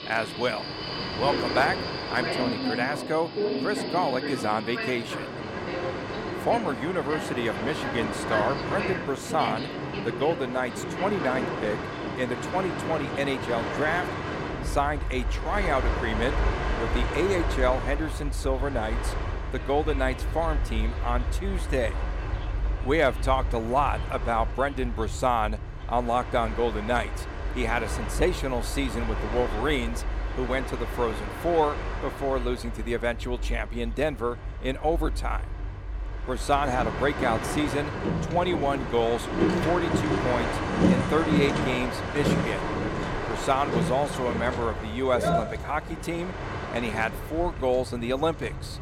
as well. Welcome back. I'm Tony Cardasco. Chris Golick is on vacation. Former University of Michigan star Brendan Brisson the Golden Knights' 29th pick in the 2020 NHL Draft signed a tryout agreement with the AHL Henderson Silver Knights, the Golden Knights farm team, on Tuesday. We have talked a lot about Brendan Brisson on Lockdown Golden Knights. He had a sensational season with the Wolverines, who went to the Frozen Four before losing to the eventual champion Denver in overtime. Brisson had a breakout season, 21 goals. 42 points in 38 games, Michigan. Brisson was also a member of the U.S. Olympic hockey team and he had four goals in the Olympics.